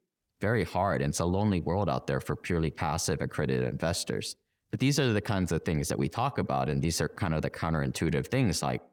very hard. And it's a lonely world out there for purely passive accredited investors. But these are the kinds of things that we talk about. And these are kind of the counterintuitive things like